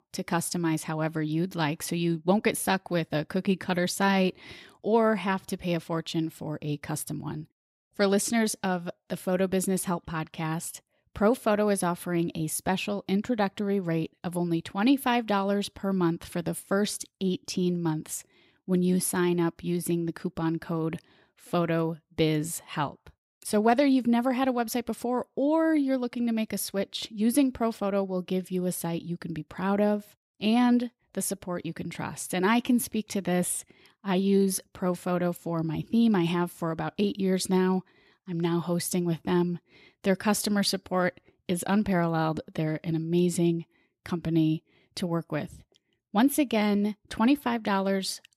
to customize however you'd like so you won't get stuck with a cookie cutter site or have to pay a fortune for a custom one for listeners of the photo business help podcast pro photo is offering a special introductory rate of only $25 per month for the first 18 months when you sign up using the coupon code PhotoBizHelp. So, whether you've never had a website before or you're looking to make a switch, using ProPhoto will give you a site you can be proud of and the support you can trust. And I can speak to this. I use ProPhoto for my theme, I have for about eight years now. I'm now hosting with them. Their customer support is unparalleled. They're an amazing company to work with. Once again, $25.